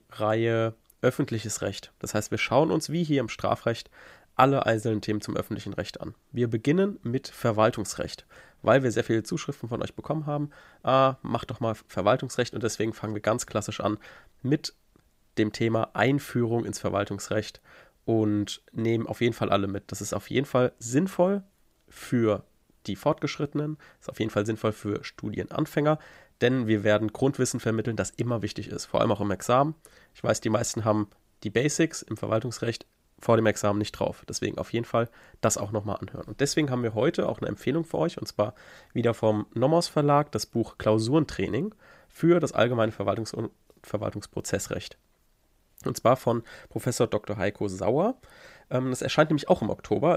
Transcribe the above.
Reihe Öffentliches Recht. Das heißt, wir schauen uns, wie hier im Strafrecht alle einzelnen Themen zum öffentlichen Recht an. Wir beginnen mit Verwaltungsrecht, weil wir sehr viele Zuschriften von euch bekommen haben. Ah, macht doch mal Verwaltungsrecht und deswegen fangen wir ganz klassisch an mit dem Thema Einführung ins Verwaltungsrecht und nehmen auf jeden Fall alle mit. Das ist auf jeden Fall sinnvoll für die Fortgeschrittenen, ist auf jeden Fall sinnvoll für Studienanfänger, denn wir werden Grundwissen vermitteln, das immer wichtig ist, vor allem auch im Examen. Ich weiß, die meisten haben die Basics im Verwaltungsrecht. Vor dem Examen nicht drauf. Deswegen auf jeden Fall das auch nochmal anhören. Und deswegen haben wir heute auch eine Empfehlung für euch und zwar wieder vom Nommers Verlag das Buch Klausurentraining für das allgemeine Verwaltungs- und Verwaltungsprozessrecht. Und zwar von Professor Dr. Heiko Sauer. Das erscheint nämlich auch im Oktober,